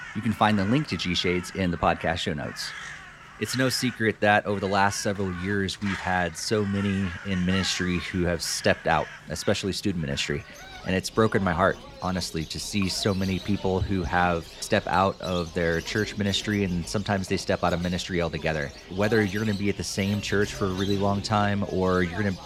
You can find the link to G Shades in the podcast show notes. It's no secret that over the last several years, we've had so many in ministry who have stepped out, especially student ministry. And it's broken my heart, honestly, to see so many people who have stepped out of their church ministry and sometimes they step out of ministry altogether. Whether you're going to be at the same church for a really long time or you're going